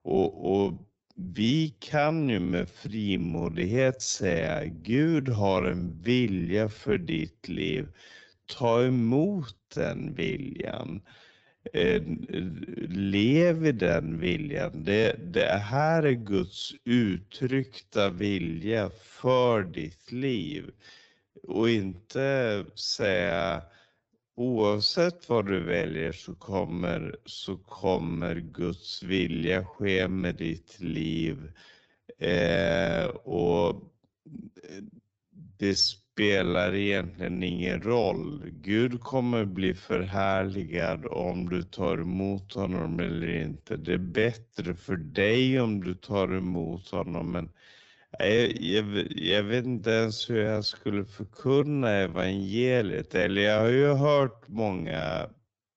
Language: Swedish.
Och, och vi kan ju med frimodighet säga att Gud har en vilja för ditt liv. Ta emot den viljan. Lev i den viljan. Det, det här är Guds uttryckta vilja för ditt liv. Och inte säga Oavsett vad du väljer så kommer, så kommer Guds vilja ske med ditt liv eh, och det spelar egentligen ingen roll. Gud kommer bli förhärligad om du tar emot honom eller inte. Det är bättre för dig om du tar emot honom. Men jag, jag, jag vet inte ens hur jag skulle förkunna evangeliet. Eller jag har ju hört många,